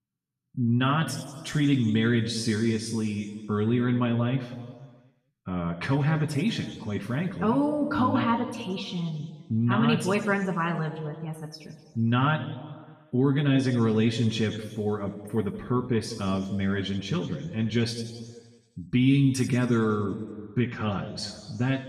not treating marriage seriously earlier in my life uh, cohabitation, quite frankly. Oh, cohabitation. Not, How not, many boyfriends have I lived with? Yes, that's true. Not organizing a relationship for a for the purpose of marriage and children, and just being together because that